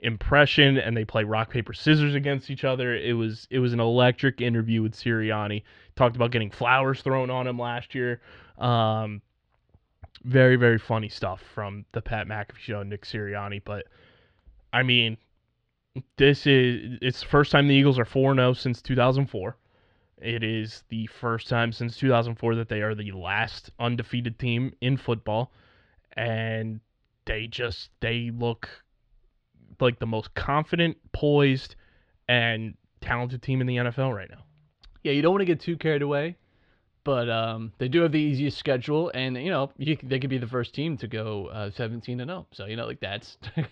impression and they play rock, paper, scissors against each other. It was it was an electric interview with Sirianni. Talked about getting flowers thrown on him last year. Um very very funny stuff from the Pat McAfee show and Nick Sirianni but i mean this is it's the first time the eagles are 4-0 since 2004 it is the first time since 2004 that they are the last undefeated team in football and they just they look like the most confident poised and talented team in the NFL right now yeah you don't want to get too carried away but um they do have the easiest schedule and you know you, they could be the first team to go uh, 17 and 0 so you know like that's